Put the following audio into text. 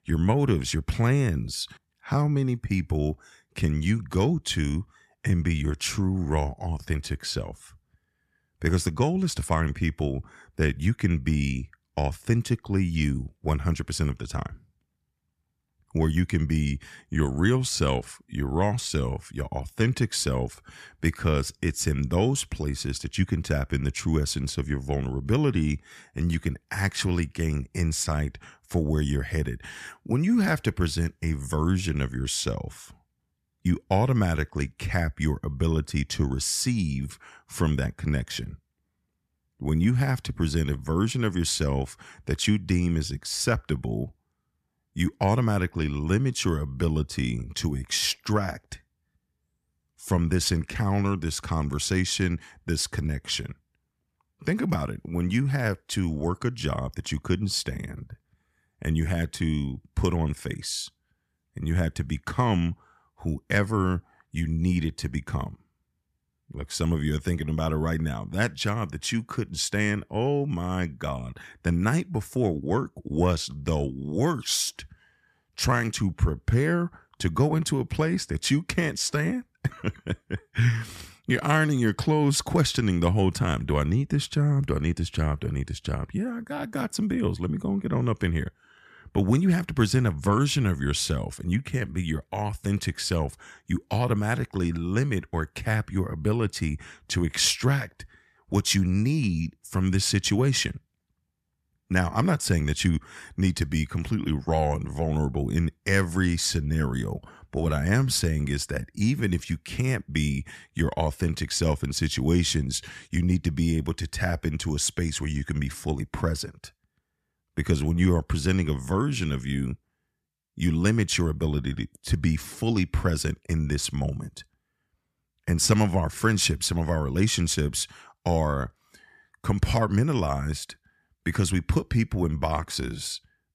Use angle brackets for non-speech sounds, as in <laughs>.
your motives, your plans. How many people can you go to and be your true, raw, authentic self? Because the goal is to find people that you can be authentically you 100% of the time. Where you can be your real self, your raw self, your authentic self, because it's in those places that you can tap in the true essence of your vulnerability and you can actually gain insight for where you're headed. When you have to present a version of yourself, you automatically cap your ability to receive from that connection. When you have to present a version of yourself that you deem is acceptable, you automatically limit your ability to extract from this encounter, this conversation, this connection. Think about it when you have to work a job that you couldn't stand, and you had to put on face, and you had to become whoever you needed to become. Like some of you are thinking about it right now. That job that you couldn't stand, oh my God. The night before work was the worst. Trying to prepare to go into a place that you can't stand. <laughs> You're ironing your clothes, questioning the whole time Do I need this job? Do I need this job? Do I need this job? Yeah, I got, I got some bills. Let me go and get on up in here. But when you have to present a version of yourself and you can't be your authentic self, you automatically limit or cap your ability to extract what you need from this situation. Now, I'm not saying that you need to be completely raw and vulnerable in every scenario, but what I am saying is that even if you can't be your authentic self in situations, you need to be able to tap into a space where you can be fully present because when you are presenting a version of you you limit your ability to, to be fully present in this moment and some of our friendships some of our relationships are compartmentalized because we put people in boxes